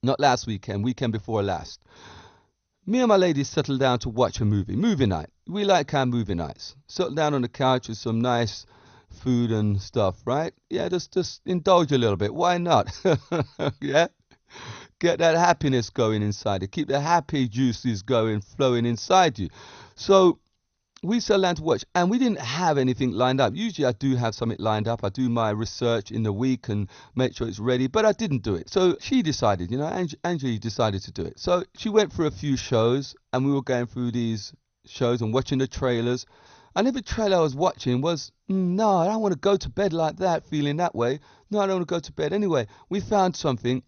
Not last weekend. Weekend before last. Me and my lady settle down to watch a movie. Movie night. We like our movie nights. Settle down on the couch with some nice food and stuff, right? Yeah, just just indulge a little bit. Why not? yeah? Get that happiness going inside you. Keep the happy juices going flowing inside you. So we sell land to watch and we didn't have anything lined up. Usually, I do have something lined up. I do my research in the week and make sure it's ready, but I didn't do it. So she decided, you know, Angie decided to do it. So she went for a few shows and we were going through these shows and watching the trailers. And every trailer I was watching was, no, I don't want to go to bed like that feeling that way. No, I don't want to go to bed anyway. We found something